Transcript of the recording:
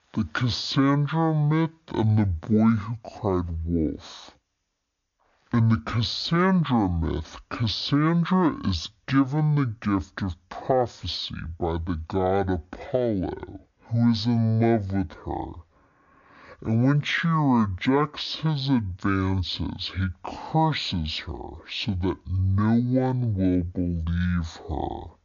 the Cassandra myth and the boy who cried wolf. In the Cassandra myth, Cassandra is given the gift of prophecy by the god Apollo, who is in love with her. And when she rejects his advances, he curses her so that no one will believe her.